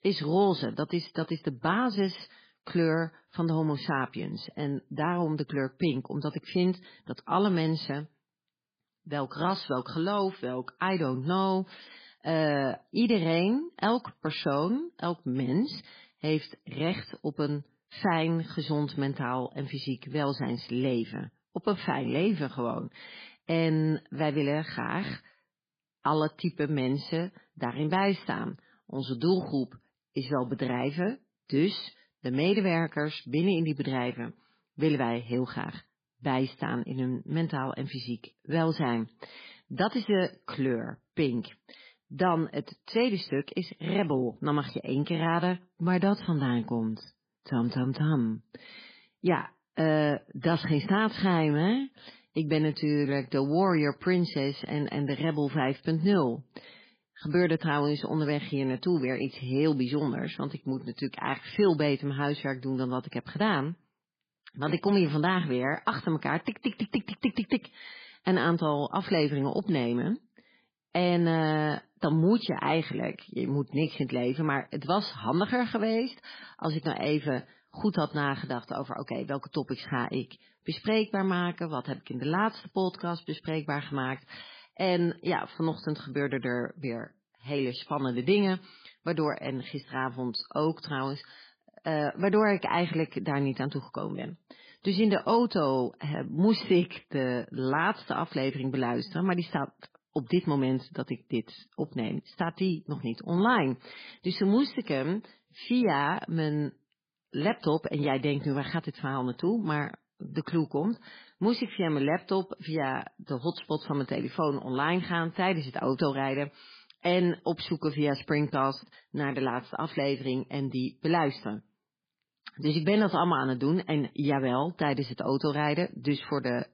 is roze. Dat is, dat is de basiskleur van de Homo sapiens. En daarom de kleur pink, omdat ik vind dat alle mensen, welk ras, welk geloof, welk I don't know, uh, iedereen, elk persoon, elk mens heeft recht op een fijn, gezond mentaal en fysiek welzijnsleven, op een fijn leven gewoon. En wij willen graag alle type mensen daarin bijstaan. Onze doelgroep is wel bedrijven, dus de medewerkers binnen in die bedrijven willen wij heel graag bijstaan in hun mentaal en fysiek welzijn. Dat is de kleur pink. Dan het tweede stuk is Rebel. Dan mag je één keer raden waar dat vandaan komt. Tam, tam, tam. Ja, uh, dat is geen staatsgeheim, hè? Ik ben natuurlijk de Warrior Princess en, en de Rebel 5.0. Gebeurde trouwens onderweg hier naartoe weer iets heel bijzonders. Want ik moet natuurlijk eigenlijk veel beter mijn huiswerk doen dan wat ik heb gedaan. Want ik kom hier vandaag weer achter elkaar tik, tik, tik, tik, tik, tik, tik, tik. Een aantal afleveringen opnemen. En. Uh, dan moet je eigenlijk, je moet niks in het leven, maar het was handiger geweest als ik nou even goed had nagedacht over oké, okay, welke topics ga ik bespreekbaar maken? Wat heb ik in de laatste podcast bespreekbaar gemaakt? En ja, vanochtend gebeurde er weer hele spannende dingen, waardoor en gisteravond ook trouwens, eh, waardoor ik eigenlijk daar niet aan toegekomen ben. Dus in de auto eh, moest ik de laatste aflevering beluisteren, maar die staat... Op dit moment dat ik dit opneem, staat die nog niet online. Dus toen moest ik hem via mijn laptop, en jij denkt nu waar gaat dit verhaal naartoe, maar de clue komt, moest ik via mijn laptop via de hotspot van mijn telefoon online gaan tijdens het autorijden en opzoeken via Springcast naar de laatste aflevering en die beluisteren. Dus ik ben dat allemaal aan het doen en jawel, tijdens het autorijden. Dus voor de